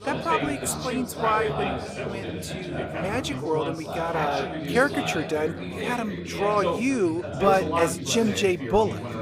That probably explains why why when we went to Magic World and we got our caricature done, you had him draw you but as Jim J. Bullock